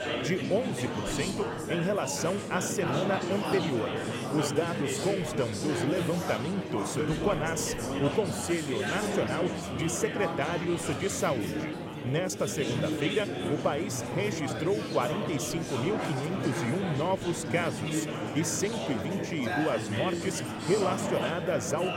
de 11% em relação à semana anterior. Os dados constam dos levantamentos do CONAS, o Conselho Nacional de Secretários de Saúde. Nesta segunda-feira, o país registrou 45.501 novos casos e 122 mortes relacionadas ao